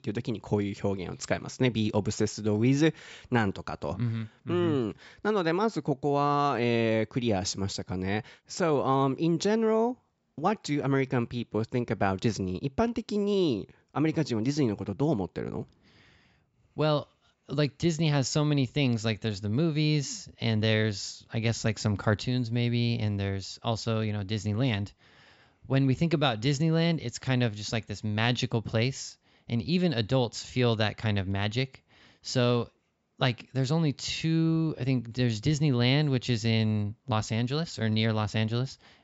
ていう時にこういう表現を使いますね。Be obsessed with、何とかと、mm hmm. うん。なのでまずここは、えー、クリアしましたかね。So,、um, in general, what do American people think about Disney? 一般的にアメリカ人はディズニーのことをどう思ってるの well, Like Disney has so many things. Like there's the movies and there's, I guess, like some cartoons, maybe. And there's also, you know, Disneyland. When we think about Disneyland, it's kind of just like this magical place. And even adults feel that kind of magic. So, like, there's only two, I think there's Disneyland, which is in Los Angeles or near Los Angeles.